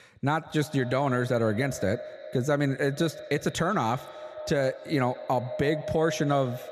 not just your donors that are against it because i mean it just it's a turnoff to you know a big portion of